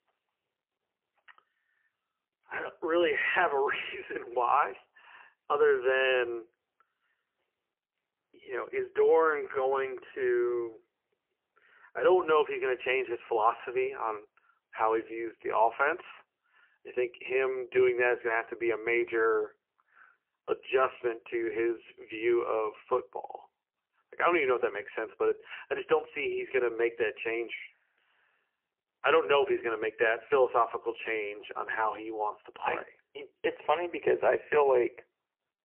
I don't really have a reason why, other than, you know, is Doran going to. I don't know if he's going to change his philosophy on how he views the offense. I think him doing that is going to have to be a major adjustment to his view of football. Like, I don't even know if that makes sense, but I just don't see he's going to make that change. I don't know if he's gonna make that philosophical change on how he wants to play. I, it's funny because I feel like